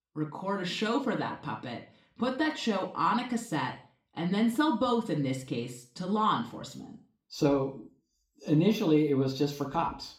record a show for that puppet put that show on a cassette and then sell both in this case to law enforcement so initially it was just for cops